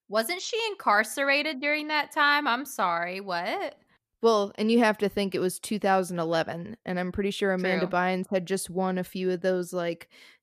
Wasn't she incarcerated during that time? I'm sorry. What? Well, and you have to think it was two thousand eleven, and I'm pretty sure Amanda True. Bynes had just won a few of those like